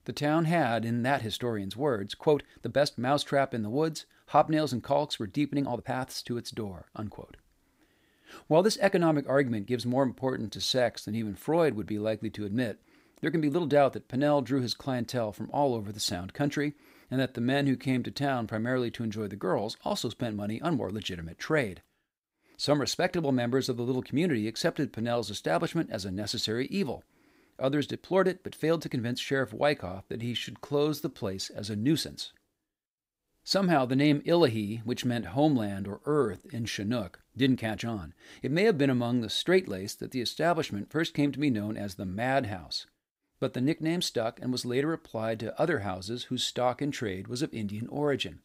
The town had, in that historian's words, quote, "the best mousetrap in the woods." Hopnails and calks were deepening all the paths to its door. Unquote. While this economic argument gives more importance to sex than even Freud would be likely to admit, there can be little doubt that Pennell drew his clientele from all over the Sound Country, and that the men who came to town primarily to enjoy the girls also spent money on more legitimate trade. Some respectable members of the little community accepted Pennell's establishment as a necessary evil. Others deplored it but failed to convince Sheriff Wyckoff that he should close the place as a nuisance. Somehow the name Illahi, which meant homeland or earth in Chinook, didn't catch on. It may have been among the straight laced that the establishment first came to be known as the Mad House, but the nickname stuck and was later applied to other houses whose stock and trade was of Indian origin.